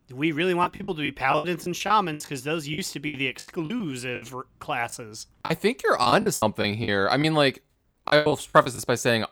we really want people to be paladins and shamans because those used to be the exclusive classes. I think you're on to something here. I mean, like, I will preface this by saying